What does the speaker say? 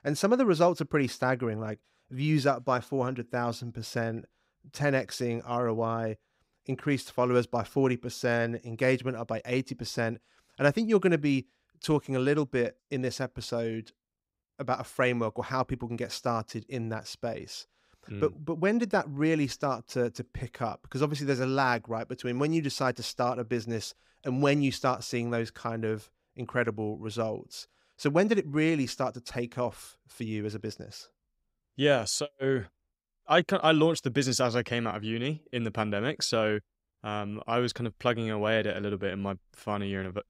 And some of the results are pretty staggering like views up by 400,000%. 10xing ROI, increased followers by 40%, engagement up by 80%. And I think you're going to be talking a little bit in this episode about a framework or how people can get started in that space. Mm. But, but when did that really start to, to pick up? Because obviously there's a lag, right, between when you decide to start a business and when you start seeing those kind of incredible results. So when did it really start to take off for you as a business? Yeah. So. I, I launched the business as I came out of uni in the pandemic. So um, I was kind of plugging away at it a little bit in my final year of,